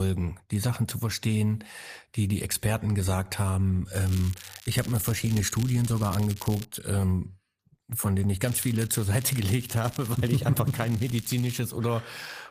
die Sachen zu verstehen, die die Experten gesagt haben. Ich habe mir verschiedene Studien sogar angeguckt, von denen ich ganz viele zur Seite gelegt habe, weil ich einfach kein medizinisches oder